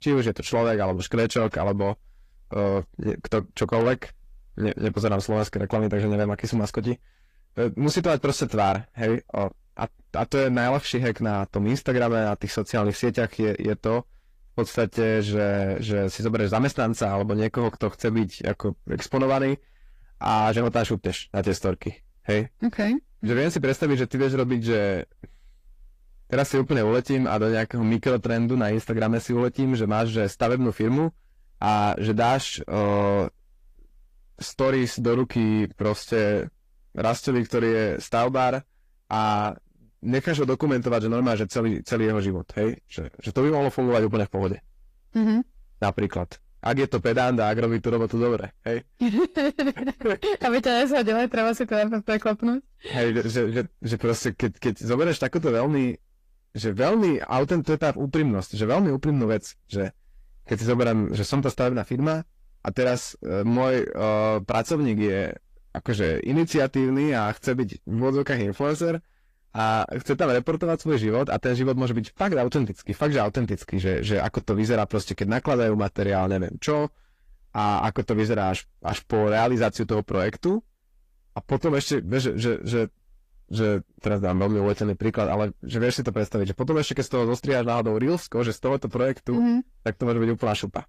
či už je to človek, alebo škrečok, alebo uh, ne, kto čokoľvek, ne, nepozerám slovenské reklamy, takže neviem, akí sú maskoti, uh, musí to mať proste tvár. Hej. Uh, a, a to je najľahší hack na tom Instagrame, na tých sociálnych sieťach je, je to, v podstate, že, že, si zoberieš zamestnanca alebo niekoho, kto chce byť ako exponovaný a že ho tam šúpteš na tie storky. Hej? Okay. Že viem si predstaviť, že ty vieš robiť, že teraz si úplne uletím a do nejakého mikrotrendu na Instagrame si uletím, že máš že stavebnú firmu a že dáš o, oh, stories do ruky proste rastový, ktorý je stavbár a necháš ho dokumentovať, že normálne že celý, celý jeho život. Hej? Že, že to by mohlo fungovať úplne v pohode. Mm-hmm. Napríklad. Ak je to pedánda, ak robí tú robotu, dobre. Aby ťa neshodila, treba si to napr. Teda preklopnúť. Že, že, že, že proste, keď, keď zoberáš takúto veľmi, že veľmi, autent to je tá úprimnosť, že veľmi úprimnú vec, že keď si zoberám, že som tá stavebná firma a teraz uh, môj uh, pracovník je akože iniciatívny a chce byť v influencer, a chce tam reportovať svoj život a ten život môže byť fakt autentický, fakt že autentický, že, že ako to vyzerá proste, keď nakladajú materiál, neviem čo, a ako to vyzerá až, až po realizáciu toho projektu. A potom ešte, že, že, že teraz dám veľmi uletený príklad, ale že vieš si to predstaviť, že potom ešte, keď z toho zostriáš náhodou Reelsko, že z tohoto projektu, mm-hmm. tak to môže byť úplná šupa.